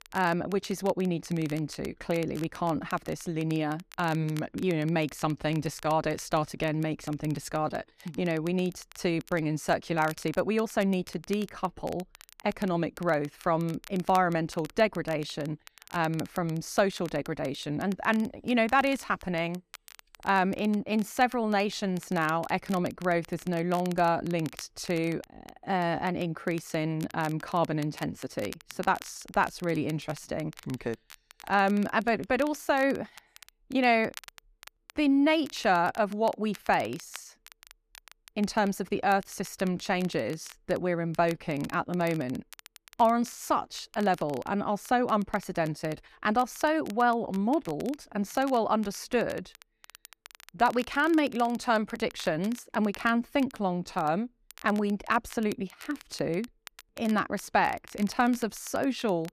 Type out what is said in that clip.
um, which is what we need to move into. Clearly, we can't have this linear. Um, you know, make something, discard it, start again, make something, discard it. Mm-hmm. You know, we need to bring in circularity, but we also need to decouple economic growth from environmental degradation, um, from social degradation, and and you know that is happening. Um, in in several nations now, economic growth is no longer linked to uh, an increase in um, carbon intensity. So that's that's really interesting. Okay. Um, but but also, you know, the nature of what we face in terms of the Earth system changes that we're invoking at the moment are on such a level and are so unprecedented and are so well modeled and so well understood that we can make long-term predictions and we can think long-term and we absolutely have to in that respect. in terms of social,